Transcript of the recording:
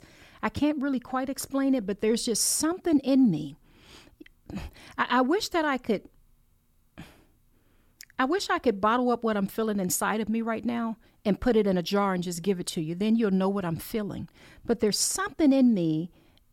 I can't really quite explain it, but there's just something in me. I, I wish that I could. I wish I could bottle up what I'm feeling inside of me right now and put it in a jar and just give it to you. Then you'll know what I'm feeling. But there's something in me